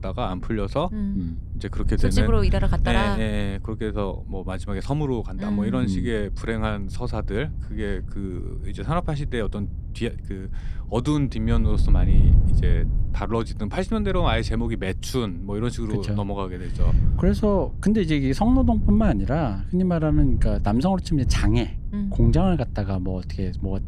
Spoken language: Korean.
안 풀려서 음. 이제 그렇게 그 되는 서집으로 일하러 갔다가 네 그렇게 해서 뭐 마지막에 섬으로 간다 음. 뭐 이런 식의 불행한 서사들 그게 그 이제 산업화 시대의 어떤 뒤그 어두운 뒷면으로서 많이 이제 다뤄지던 80년대로 아예 제목이 매춘 뭐 이런 식으로 그렇죠. 넘어가게 되죠. 그래서 근데 이제 이게 성노동뿐만 아니라 흔히 말하는 그러니까 남성으로 치면 장애 음. 공장을 갔다가 뭐 어떻게 뭐